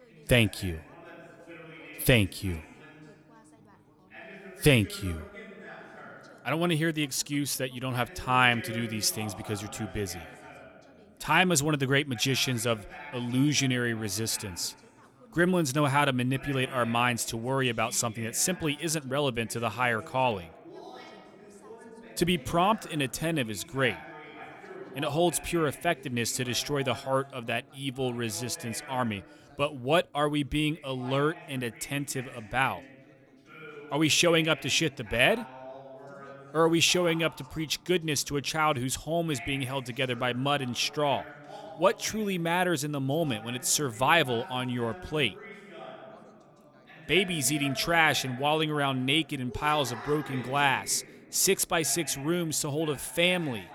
Thank you. Thank you. Thank you. I don't want to hear the excuse that you don't have time to do these things because you're too busy. Time is one of the great magicians of illusionary resistance. Gremlins know how to manipulate our minds to worry about something that simply isn't relevant to the higher calling. To be prompt and attentive is great, and it holds pure effectiveness to destroy the heart of that evil resistance army. But what are we being alert and attentive about? Are we showing up to shit the bed? Or are we showing up to preach goodness to a child whose home is being held together by mud and straw? what truly matters in the moment when it's survival on your plate babies eating trash and walling around naked in piles of broken glass 6 by 6 rooms to hold a family